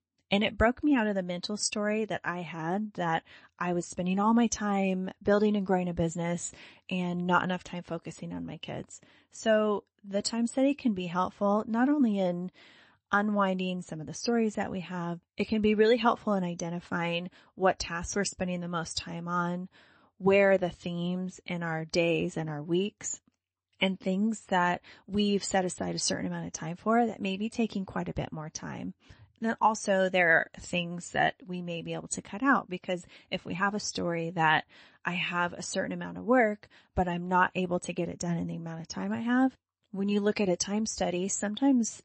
And it broke me out of the mental story that I had that I was spending all my time building and growing a business and not enough time focusing on my kids. So, the time study can be helpful not only in unwinding some of the stories that we have, it can be really helpful in identifying what tasks we're spending the most time on, where are the themes in our days and our weeks, and things that we've set aside a certain amount of time for that may be taking quite a bit more time then also there are things that we may be able to cut out because if we have a story that i have a certain amount of work but i'm not able to get it done in the amount of time i have when you look at a time study sometimes